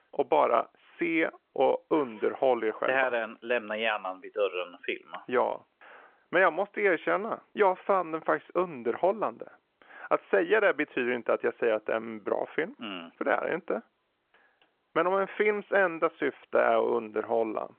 Och bara se och underhåll er själva. Det här är en lämna hjärnan vid dörren film. Ja. Men jag måste erkänna, jag fann den faktiskt underhållande. Att säga det betyder inte att jag säger att det är en bra film, mm. för det är det inte. Men om en films enda syfte är att underhålla,